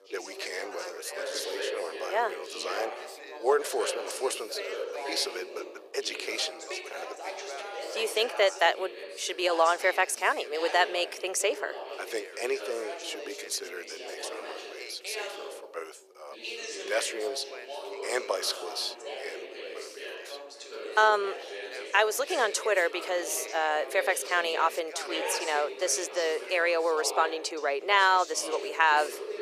that we can, whether it's legislation or environmental yeah. design. Or enforcement. Enforcement's a piece of it, but but education is kind of the big picture. Do you think that that would should be a law in Fairfax County? I mean, would that make things safer? I think anything should be considered that makes our roadways safer for both uh, pedestrians, and bicyclists, and motor vehicles. Um, I was looking on Twitter because uh, Fairfax County often tweets. You know, this is the area we're responding to right now. This is what we have: